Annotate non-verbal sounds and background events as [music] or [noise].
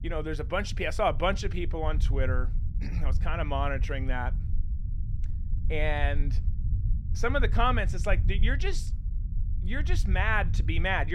you know there's a bunch of people i saw a bunch of people on twitter [clears throat] i was kind of monitoring that and some of the comments it's like you're just you're just mad to be mad